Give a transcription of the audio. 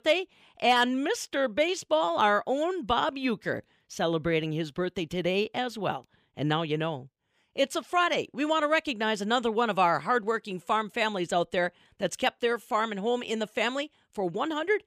and mr baseball our own bob euchre celebrating his birthday today as well and now you know. It's a Friday. We want to recognize another one of our hard working farm families out there that's kept their farm and home in the family for 100